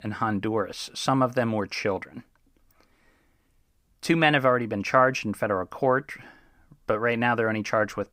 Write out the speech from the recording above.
and Honduras. Some of them were children. Two men have already been charged in federal court, but right now they're only charged with